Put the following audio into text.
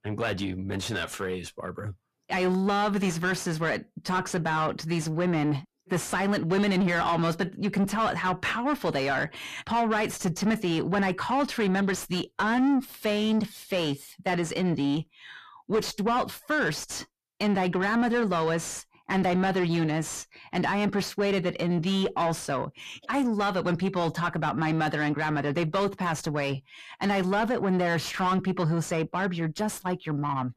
I'm glad you mentioned that phrase, Barbara. I love these verses where it talks about these women, the silent women in here almost, but you can tell it how powerful they are. Paul writes to Timothy When I call to remembrance the unfeigned faith that is in thee, which dwelt first in thy grandmother Lois. And thy mother, Eunice, and I am persuaded that in thee also. I love it when people talk about my mother and grandmother. They both passed away. And I love it when there are strong people who say, Barb, you're just like your mom